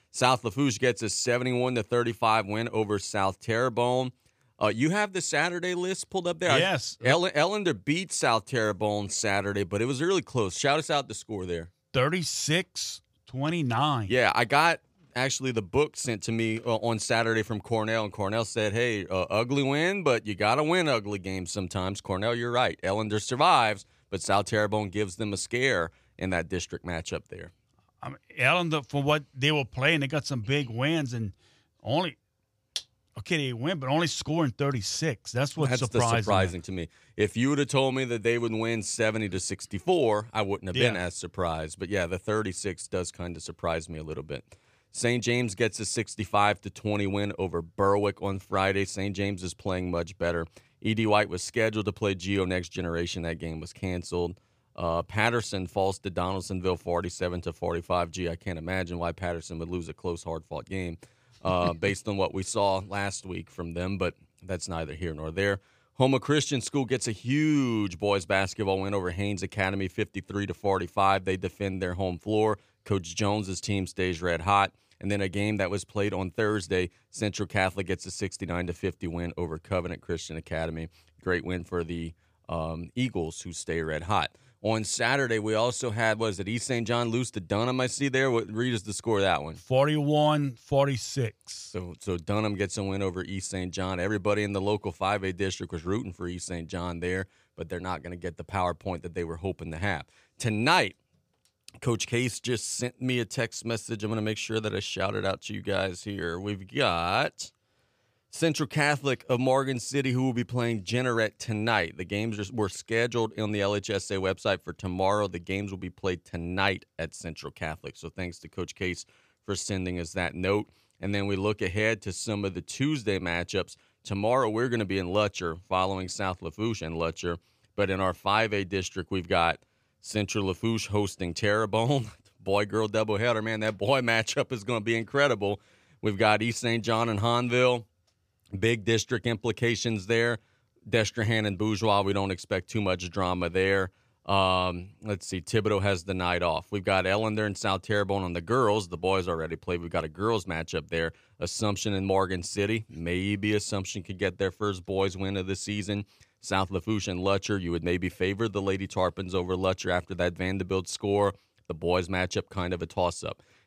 south lafouge gets a 71 to 35 win over south terrebonne. Uh, you have the saturday list pulled up there. yes. ellender El, beat south terrebonne saturday, but it was really close. shout us out the score there. 36 29. Yeah, I got actually the book sent to me on Saturday from Cornell, and Cornell said, Hey, uh, ugly win, but you got to win ugly games sometimes. Cornell, you're right. Ellender survives, but South Terrebonne gives them a scare in that district matchup there. I mean, Ellender, for what they were playing, they got some big wins, and only. Okay, they win, but only scoring thirty six. That's what what's That's surprising, the surprising to me. If you would have told me that they would win seventy to sixty four, I wouldn't have yeah. been as surprised. But yeah, the thirty six does kind of surprise me a little bit. Saint James gets a sixty five to twenty win over Berwick on Friday. Saint James is playing much better. Ed White was scheduled to play Geo Next Generation. That game was canceled. Uh, Patterson falls to Donaldsonville forty seven to forty five. G. can't imagine why Patterson would lose a close, hard fought game. Uh, based on what we saw last week from them but that's neither here nor there homo christian school gets a huge boys basketball win over haynes academy 53 to 45 they defend their home floor coach jones's team stays red hot and then a game that was played on thursday central catholic gets a 69 to 50 win over covenant christian academy great win for the um, eagles who stay red hot on Saturday, we also had, what is it, East St. John lose to Dunham, I see there? What read us the score of that one? 41-46. So, so Dunham gets a win over East St. John. Everybody in the local 5A district was rooting for East St. John there, but they're not going to get the PowerPoint that they were hoping to have. Tonight, Coach Case just sent me a text message. I'm going to make sure that I shout it out to you guys here. We've got. Central Catholic of Morgan City, who will be playing Generette tonight. The games were scheduled on the LHSA website for tomorrow. The games will be played tonight at Central Catholic. So thanks to Coach Case for sending us that note. And then we look ahead to some of the Tuesday matchups. Tomorrow, we're going to be in Lutcher, following South Lafouche and Lutcher. But in our 5A district, we've got Central Lafouche hosting Terrebonne. Boy girl doubleheader, man. That boy matchup is going to be incredible. We've got East St. John and Hanville. Big district implications there. Destrehan and Bourgeois, we don't expect too much drama there. Um, let's see, Thibodeau has the night off. We've got Ellender and South Terrebonne on the girls. The boys already played. We've got a girls' matchup there. Assumption and Morgan City. Maybe Assumption could get their first boys' win of the season. South Lafourche and Lutcher, you would maybe favor the Lady Tarpons over Lutcher after that Vanderbilt score. The boys' matchup, kind of a toss-up.